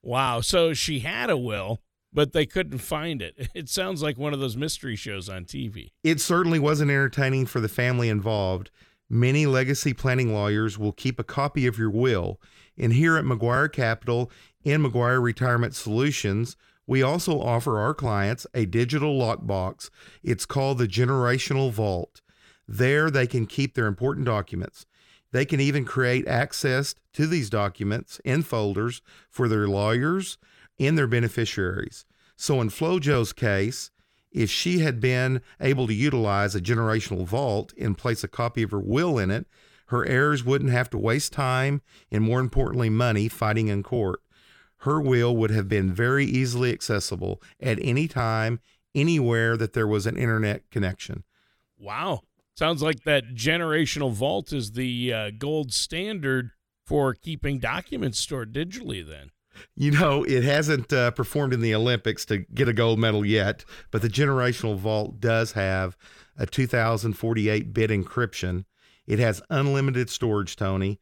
Wow. So she had a will, but they couldn't find it. It sounds like one of those mystery shows on TV. It certainly wasn't entertaining for the family involved. Many legacy planning lawyers will keep a copy of your will. And here at McGuire Capital and McGuire Retirement Solutions, we also offer our clients a digital lockbox. It's called the Generational Vault. There they can keep their important documents. They can even create access to these documents and folders for their lawyers and their beneficiaries. So in Flojo's case, if she had been able to utilize a Generational Vault and place a copy of her will in it, her heirs wouldn't have to waste time and more importantly money fighting in court. Her wheel would have been very easily accessible at any time, anywhere that there was an internet connection. Wow. Sounds like that generational vault is the uh, gold standard for keeping documents stored digitally, then. You know, it hasn't uh, performed in the Olympics to get a gold medal yet, but the generational vault does have a 2048 bit encryption. It has unlimited storage, Tony